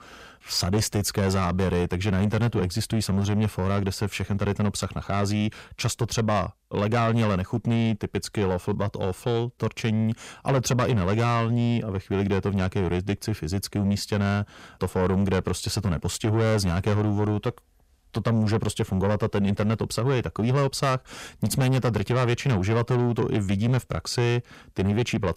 sadistické záběry, takže na internetu existují samozřejmě fora, kde se všechen tady ten obsah nachází, často třeba legální, ale nechutný, typicky lawful but awful torčení, ale třeba i nelegální a ve chvíli, kde je to v nějaké jurisdikci fyzicky umístěné, to fórum, kde prostě se to nepostihuje z nějakého důvodu, tak to tam může prostě fungovat, a ten internet obsahuje i takovýhle obsah. Nicméně, ta drtivá většina uživatelů, to i vidíme v praxi, ty největší